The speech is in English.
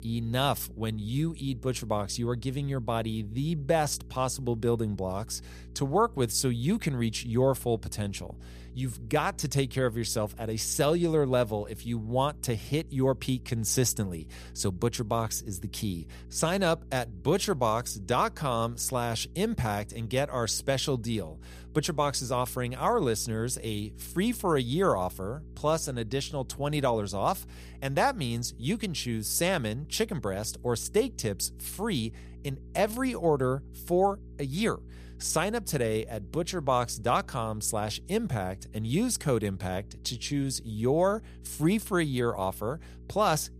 enough. When you eat ButcherBox, you are giving your body the best possible building blocks to work with, so you can reach your full potential. You've got to take care of yourself at a cellular level if you want to hit your peak consistently. So ButcherBox is the key. Sign up at butcherbox.com/impact and get our special deal. ButcherBox is off offering our listeners a free for a year offer plus an additional $20 off and that means you can choose salmon, chicken breast or steak tips free in every order for a year. Sign up today at butcherbox.com/impact and use code IMPACT to choose your free for a year offer plus